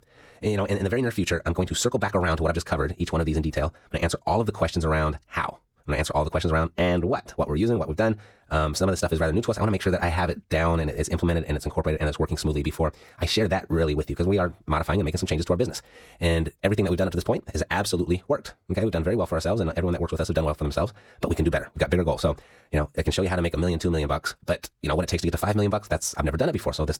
you know, in, in the very near future, I'm going to circle back around to what I've just covered, each one of these in detail. I'm going to answer all of the questions around how. I'm going to answer all of the questions around and what, what we're using, what we've done. Um, some of this stuff is rather new to us. I want to make sure that I have it down and it's implemented and it's incorporated and it's working smoothly before I share that really with you because we are modifying and making some changes to our business. And everything that we've done up to this point has absolutely worked okay we've done very well for ourselves and everyone that works with us have done well for themselves but we can do better we've got bigger goals so you know it can show you how to make a million two million bucks but you know what it takes to get to five million bucks that's i've never done it before so this